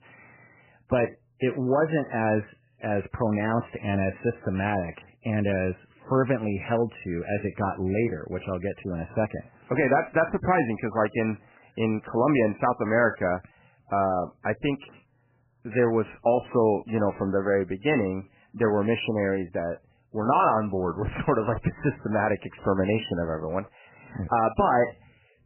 But it wasn't as as pronounced and as systematic and as fervently held to as it got later, which I'll get to in a second. Okay, that's that's surprising, because like in, in Colombia, in South America, uh, I think there was also, you know, from the very beginning, there were missionaries that we're not on board with sort of like the systematic extermination of everyone, uh, but